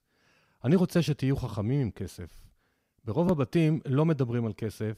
אני רוצה שתהיו חכמים עם כסף. ברוב הבתים לא מדברים על כסף,